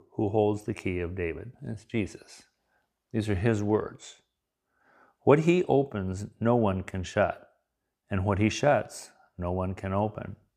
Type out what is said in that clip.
who holds the key of David. And it's Jesus. These are his words What he opens, no one can shut. And what he shuts, no one can open.